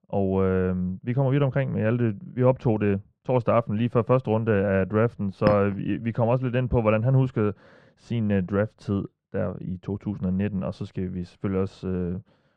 og øh, vi kommer vidt omkring med alt det, vi optog det torsdag aften, lige før første runde af draften. Så vi, vi kommer også lidt ind på, hvordan han husker sin uh, drafttid der i 2019. Og så skal vi selvfølgelig også uh,